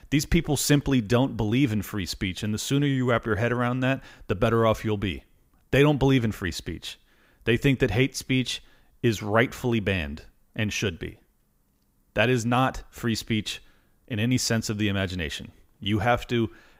these people simply don't believe in free speech and the sooner you wrap your head around that the better off you'll be they don't believe in free speech they think that hate speech is rightfully banned and should be that is not free speech in any sense of the imagination, you have to